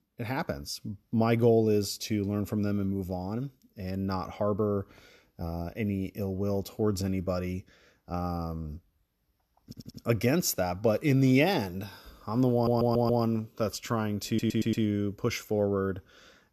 it happens. My goal is to learn from them and move on and not harbor uh, any ill will towards anybody um, against that. But in the end, I'm the one that's trying to push forward